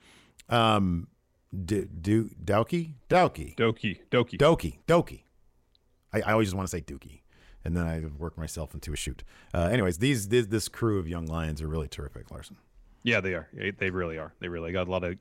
um, du, du, Duki, Doki, Doki, Doki, Doki, Doki. I always just want to say Doki, and then I work myself into a shoot. Uh, anyways, these this this crew of young lions are really terrific, Larson. Yeah, they are. They really are. They really got a lot of